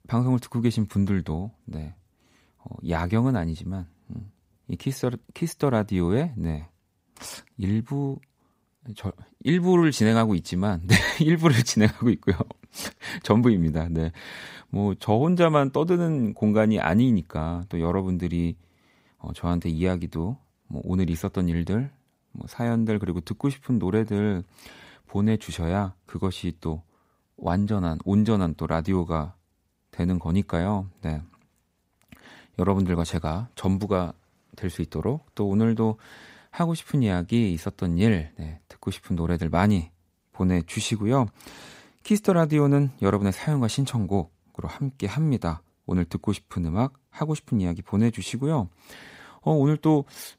방송을 듣고 계신 분들도 네. 어, 야경은 아니지만 음. 이 키스 키스 더 라디오에 네. 일부 저, 일부를 진행하고 있지만 네, 일부를 진행하고 있고요. 전부입니다. 네. 뭐저 혼자만 떠드는 공간이 아니니까 또 여러분들이 어 저한테 이야기도 뭐 오늘 있었던 일들, 뭐 사연들 그리고 듣고 싶은 노래들 보내 주셔야 그것이 또 완전한 온전한 또 라디오가 되는 거니까요. 네, 여러분들과 제가 전부가 될수 있도록 또 오늘도 하고 싶은 이야기 있었던 일, 네. 듣고 싶은 노래들 많이 보내주시고요. 키스터 라디오는 여러분의 사연과 신청곡으로 함께 합니다. 오늘 듣고 싶은 음악, 하고 싶은 이야기 보내주시고요. 어, 오늘 또